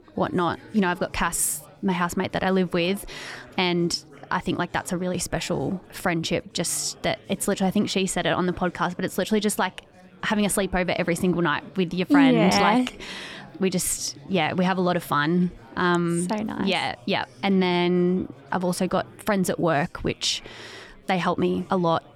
whatnot you know i've got cass my housemate that i live with and I think like that's a really special friendship, just that it's literally. I think she said it on the podcast, but it's literally just like having a sleepover every single night with your friend. Yeah. Like we just, yeah, we have a lot of fun. Um, so nice, yeah, yeah. And then I've also got friends at work, which they help me a lot,